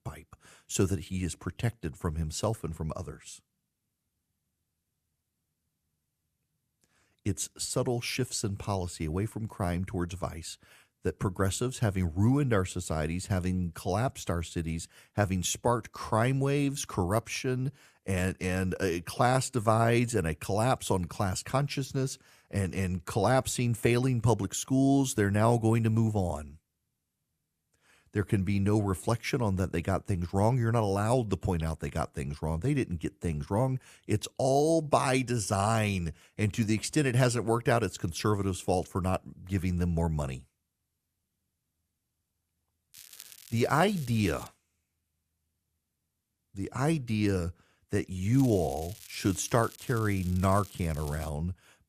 pipe so that he is protected from himself and from others. it's subtle shifts in policy away from crime towards vice that progressives having ruined our societies having collapsed our cities having sparked crime waves corruption and, and a class divides and a collapse on class consciousness and, and collapsing failing public schools they're now going to move on. There can be no reflection on that they got things wrong. You're not allowed to point out they got things wrong. They didn't get things wrong. It's all by design. And to the extent it hasn't worked out, it's conservatives' fault for not giving them more money. The idea, the idea that you all should start carrying Narcan around